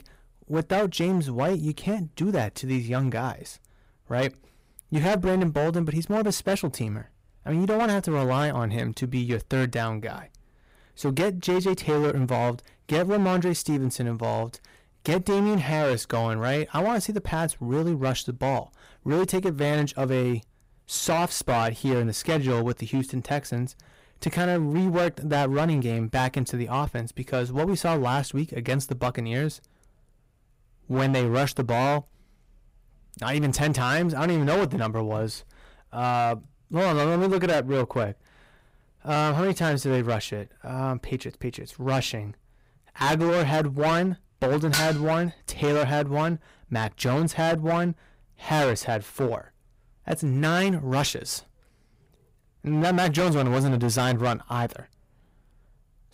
Without James White, you can't do that to these young guys, right? You have Brandon Bolden, but he's more of a special teamer. I mean, you don't want to have to rely on him to be your third down guy. So get JJ Taylor involved, get Ramondre Stevenson involved, get Damian Harris going, right? I want to see the Pats really rush the ball, really take advantage of a soft spot here in the schedule with the Houston Texans to kind of rework that running game back into the offense because what we saw last week against the Buccaneers. When they rushed the ball, not even 10 times. I don't even know what the number was. Uh, hold on, let me look at that real quick. Um, how many times did they rush it? Um, Patriots, Patriots. Rushing. Aguilar had one. Bolden had one. Taylor had one. Mac Jones had one. Harris had four. That's nine rushes. And that Mac Jones one wasn't a designed run either.